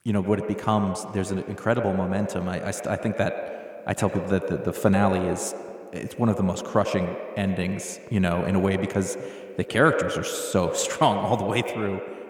you know, what it becomes, there's an incredible momentum. I I, I think that I tell people that the, the finale is it's one of the most crushing endings, you know, in a way because the characters are so strong all the way through,